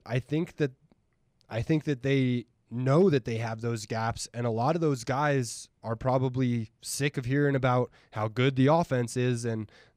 i think that i think that they know that they have those gaps, and a lot of those guys are probably sick of hearing about how good the offense is and